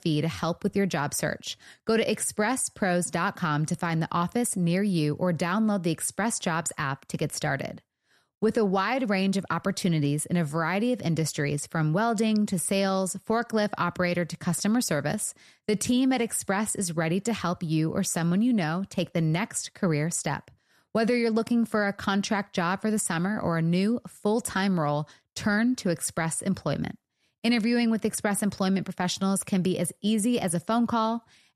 fee to help with your job search go to expresspros.com to find the office near you or download the express jobs app to get started with a wide range of opportunities in a variety of industries, from welding to sales, forklift operator to customer service, the team at Express is ready to help you or someone you know take the next career step. Whether you're looking for a contract job for the summer or a new full time role, turn to Express Employment. Interviewing with Express Employment professionals can be as easy as a phone call,